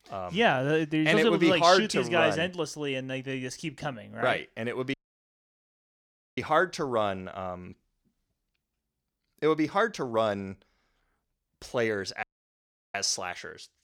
Um, yeah they would to, be like, hard shoot to these guys run. endlessly and like they just keep coming right? right and it would be hard to run um it would be hard to run players as slashers